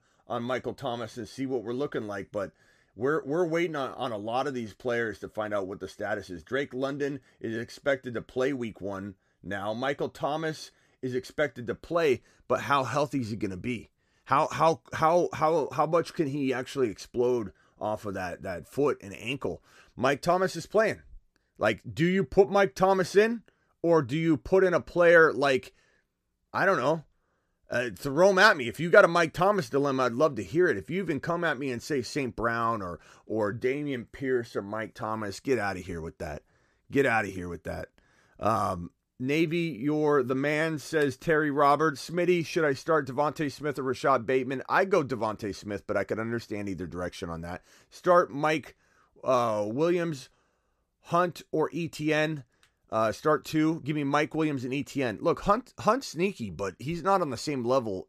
on Michael Thomas and see what we're looking like. But we're we're waiting on, on a lot of these players to find out what the status is. Drake London is expected to play week one now. Michael Thomas is expected to play, but how healthy is he going to be? How how how how how much can he actually explode? off of that that foot and ankle mike thomas is playing like do you put mike thomas in or do you put in a player like i don't know uh, throw roam at me if you got a mike thomas dilemma i'd love to hear it if you even come at me and say saint brown or or damian pierce or mike thomas get out of here with that get out of here with that um, navy you're the man says terry roberts smitty should i start devonte smith or rashad bateman i go devonte smith but i could understand either direction on that start mike uh, williams hunt or etn uh, start two give me mike williams and etn look Hunt, hunt's sneaky but he's not on the same level